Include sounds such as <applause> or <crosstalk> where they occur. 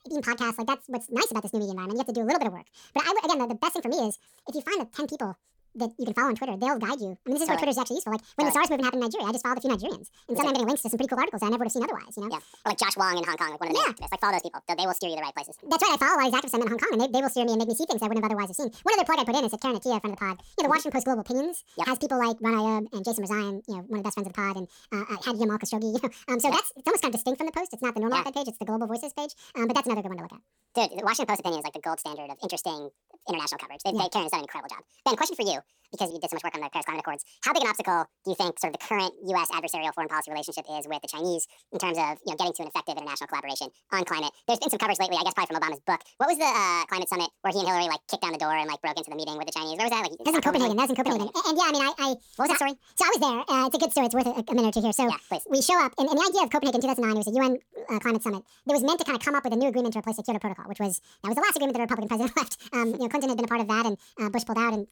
even podcasts like that's what's nice about this new media environment you have to do a little bit of work but i would again the, the best thing for me is if you find the 10 people that you can follow on Twitter, they'll guide you. I mean, this is totally. where Twitter is actually useful. Like when totally. the SARS movement happened in Nigeria, I just followed a few Nigerians and me suddenly too. I'm getting links to some pretty cool articles that I never would have seen otherwise, you know? Yeah. Or and, like Josh Wong in Hong Kong, like one of the main yeah. activists. Like follow those people. They'll, they will steer you the right places. That's right. I follow a lot of these activists I met in Hong Kong and they they will steer me and make me see things that I wouldn't have otherwise have seen. One other plug I'd put in is that Karen Atiyah, friend of the pod, you know, the mm-hmm. Washington Post Global Opinions yep. has people like Ron Ayub and Jason Rezaian, you know, one of the best friends of the pod. And uh, uh, had Yamal Khashoggi, you know. Um, so yep. that's, it's almost kind of distinct from the Post. It's not the normal yeah. op ed page, it's the global voices page. Um, but that's another good one to look at. Dude, the Washington Post opinion is like the gold standard of interesting international coverage. They've, yeah. they've, Karen has done an incredible job. Ben, question for you, because you did so much work on the Paris Climate Accords, how big an obstacle? Do you think sort of the current U.S. adversarial foreign policy relationship is with the Chinese in terms of you know getting to an effective international collaboration on climate? There's been some coverage lately, I guess, probably from Obama's book. What was the uh, climate summit where he and Hillary like kicked down the door and like broke into the meeting with the Chinese? Where was that? Like that was, that was in Copenhagen. That was in Copenhagen. And, and yeah, I mean, I. I what was not- that story? so i was there uh, it's a good story it's worth a, a minute or two here so yeah, please we show up and, and the idea of copenhagen in 2009 it was a un uh, climate summit that was meant to kind of come up with a new agreement to replace the kyoto protocol which was that was the last agreement that a republican president left um, <laughs> you know clinton had been a part of that and uh, bush pulled out and